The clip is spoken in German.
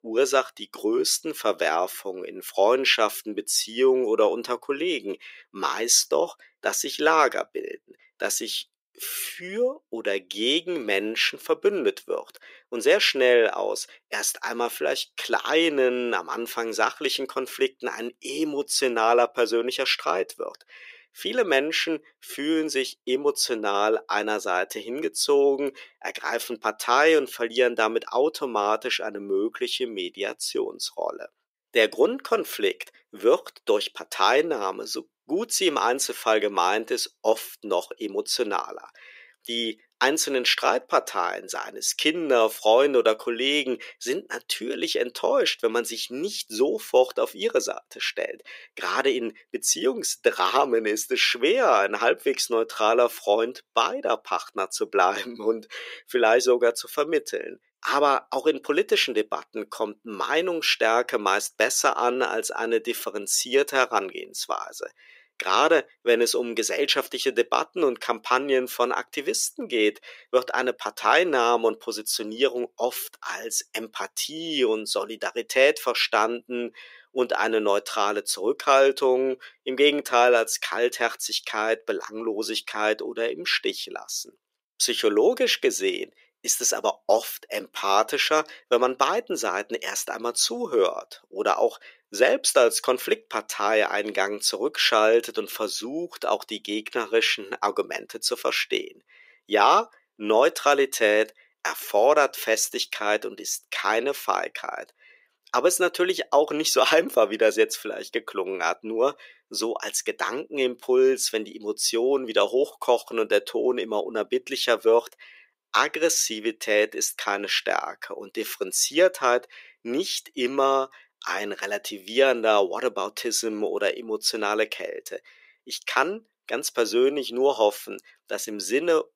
die größten Verwerfungen in Freundschaften, Beziehungen oder unter Kollegen? Meist doch, dass sich Lager bilden, dass sich für oder gegen Menschen verbündet wird und sehr schnell aus erst einmal vielleicht kleinen am Anfang sachlichen Konflikten ein emotionaler persönlicher Streit wird. Viele Menschen fühlen sich emotional einer Seite hingezogen, ergreifen Partei und verlieren damit automatisch eine mögliche Mediationsrolle. Der Grundkonflikt wird durch Parteinahme, so gut sie im Einzelfall gemeint ist, oft noch emotionaler. Die einzelnen Streitparteien seines Kinder, Freunde oder Kollegen sind natürlich enttäuscht, wenn man sich nicht sofort auf ihre Seite stellt. Gerade in Beziehungsdramen ist es schwer, ein halbwegs neutraler Freund beider Partner zu bleiben und vielleicht sogar zu vermitteln. Aber auch in politischen Debatten kommt Meinungsstärke meist besser an als eine differenzierte Herangehensweise. Gerade wenn es um gesellschaftliche Debatten und Kampagnen von Aktivisten geht, wird eine Parteinahme und Positionierung oft als Empathie und Solidarität verstanden und eine neutrale Zurückhaltung, im Gegenteil als Kaltherzigkeit, Belanglosigkeit oder im Stich lassen. Psychologisch gesehen, ist es aber oft empathischer, wenn man beiden Seiten erst einmal zuhört oder auch selbst als Konfliktpartei einen Gang zurückschaltet und versucht, auch die gegnerischen Argumente zu verstehen. Ja, Neutralität erfordert Festigkeit und ist keine Feigheit. Aber es ist natürlich auch nicht so einfach, wie das jetzt vielleicht geklungen hat. Nur so als Gedankenimpuls, wenn die Emotionen wieder hochkochen und der Ton immer unerbittlicher wird, Aggressivität ist keine Stärke und Differenziertheit nicht immer ein relativierender Whataboutism oder emotionale Kälte. Ich kann ganz persönlich nur hoffen, dass im Sinne